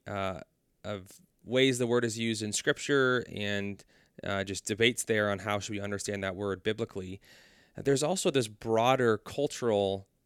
uh, of ways the word is used in scripture and uh, just debates there on how should we understand that word biblically there's also this broader cultural